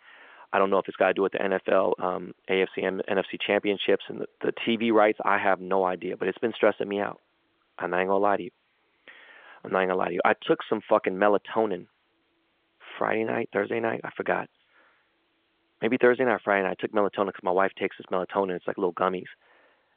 I don't know if it's got to do with the NFL, um, AFC and M- NFC championships and the, the TV rights. I have no idea. But it's been stressing me out. I ain't gonna lie to you. I'm not gonna lie to you. I took some fucking melatonin Friday night, Thursday night. I forgot. Maybe Thursday night or Friday night. I took melatonin because my wife takes this melatonin. It's like little gummies,